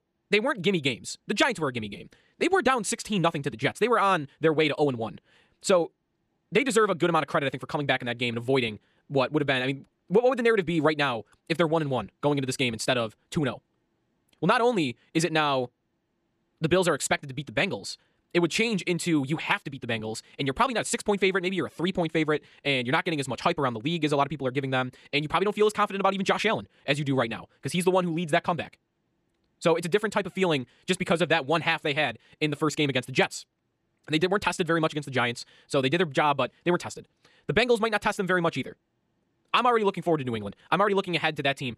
They weren't gimme games. The Giants were a gimme game. They were down 16 0 to the Jets. They were on their way to 0 1. So they deserve a good amount of credit, I think, for coming back in that game and avoiding what would have been. I mean, what would the narrative be right now if they're 1 1 going into this game instead of 2 0? Well, not only is it now the Bills are expected to beat the Bengals. It would change into you have to beat the Bengals, and you're probably not a six-point favorite. Maybe you're a three-point favorite, and you're not getting as much hype around the league as a lot of people are giving them, and you probably don't feel as confident about even Josh Allen as you do right now because he's the one who leads that comeback. So it's a different type of feeling just because of that one half they had in the first game against the Jets. And they did, weren't tested very much against the Giants, so they did their job, but they weren't tested. The Bengals might not test them very much either. I'm already looking forward to New England. I'm already looking ahead to that team.